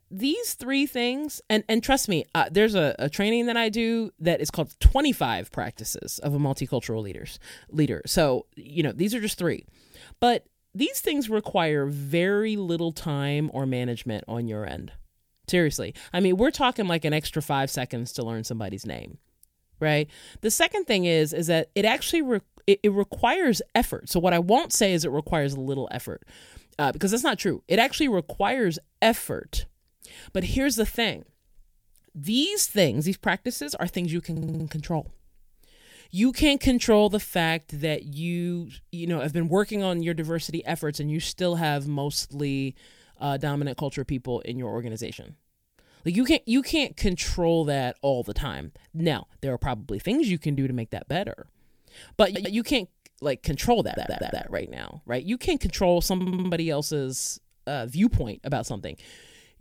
these three things, and and trust me, uh, there's a, a training that I do that is called "25 Practices of a Multicultural Leaders Leader." So, you know, these are just three, but. These things require very little time or management on your end. Seriously. I mean, we're talking like an extra 5 seconds to learn somebody's name, right? The second thing is is that it actually re- it requires effort. So what I won't say is it requires a little effort. Uh, because that's not true. It actually requires effort. But here's the thing. These things, these practices are things you can control. You can't control the fact that you, you know, have been working on your diversity efforts, and you still have mostly uh, dominant culture people in your organization. Like you can't, you can't control that all the time. Now there are probably things you can do to make that better, but you can't like control that right now, right? You can't control somebody else's uh, viewpoint about something.